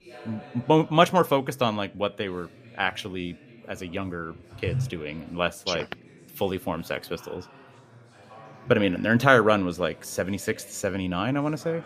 much more focused on like what they were actually as a younger kids doing and less like sure. fully formed Sex Pistols. But I mean their entire run was like 76 to 79 I want to say.